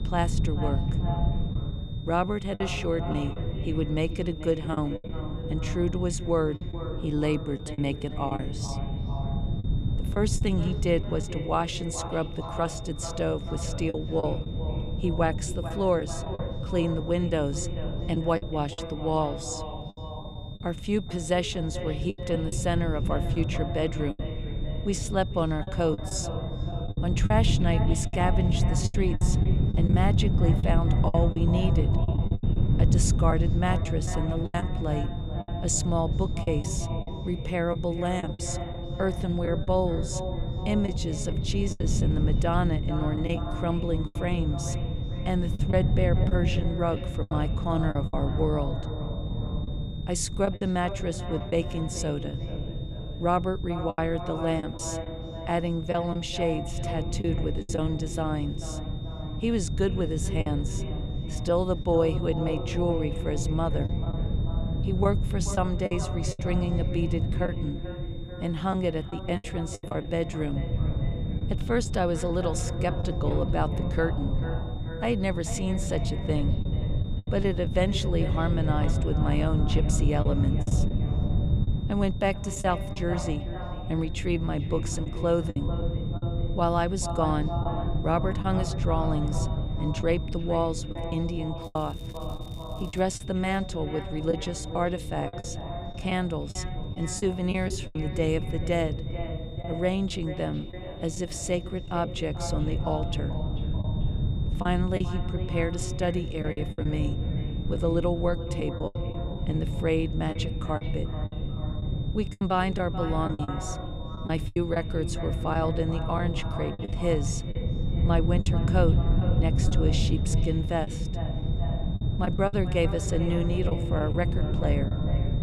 plaster work robert had assured me he would make it a good home and true to his word he labored to make it ours. The first thing he did was to wash and scrub the crusted stove with steel wool. He waxed the floors, cleaned the windows, and whitewashed the walls. Our few possessions were heaped in the center of our future bedroom. We slept on our coats. On trash night, we scavenged the streets and magically found all we needed a discarded mattress in the lamplight, a small bookcase, repairable lamps. Earthenware bowls, images of Jesus and the Madonna in ornate crumbling frames, and the threadbare Persian rug from my corner of our world. I scrubbed the mattress with baking soda. Robert rewired the lamps, adding vellum shades tattooed with his own designs. He was good with his hands, still the boy who had made jewelry for his mother. He worked for some days restringing a beaded curtain. And hung it at the entrance of our bedroom. At first, I was a little skeptical about the curtain. I had never seen such a thing. But it eventually harmonized with my own gypsy elements. I went back to South Jersey and retrieved my books and clothing. While I was gone, Robert hung his drawings and draped the walls with Indian cloth. He dressed the mantel with religious artifacts, candles, and souvenirs from the Day of the Dead, arranging them as if sacred objects on the altar. Finally, he prepared a study area for me with a little work table and the frayed magic carpet. We combined our belongings. My few records were filed in the orange crate with his, my winter coat next to his sheepskin vest. My brother gave us a new needle for our record player.